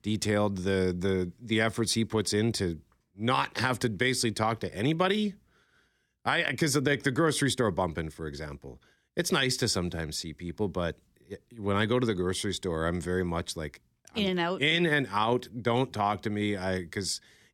detailed the the the efforts he puts in to not have to basically talk to anybody. I because like the, the grocery store bumping, for example, it's nice to sometimes see people, but. When I go to the grocery store, I'm very much like in and, out. in and out. Don't talk to me because